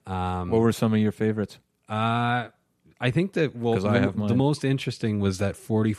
what were some of your favorites? Uh, I think that, well, the, I have mine. the most interesting was that